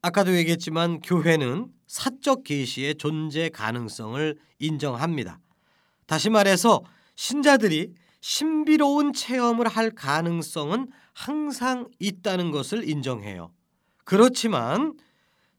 아까도 얘기했지만 교회는 사적 계시의 존재 가능성을 인정합니다. 다시 말해서 신자들이 신비로운 체험을 할 가능성은 항상 있다는 것을 인정해요. 그렇지만